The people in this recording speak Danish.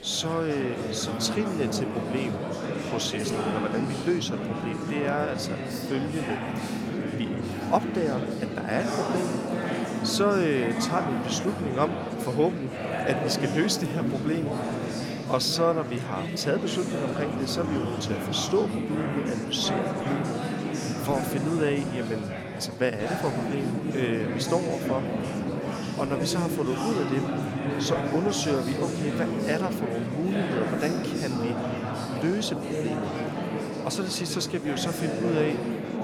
så øh, så trinene til problemprocessen eller hvordan vi løser et problem, det er altså følgende: Vi opdager, at der er et problem. Så øh, tager vi en beslutning om forhåbentlig, at vi skal løse det her problem. Og så når vi har taget beslutning omkring det, så er vi jo nødt til at forstå problemet, analysere problemet, for at finde ud af, jamen. Altså, hvad er det for et problem, vi står overfor? Og når vi så har fundet ud af det, så undersøger vi, okay, hvad er der for nogle muligheder? Hvordan kan vi løse problemet? Og så det sidste, så skal vi jo så finde ud af,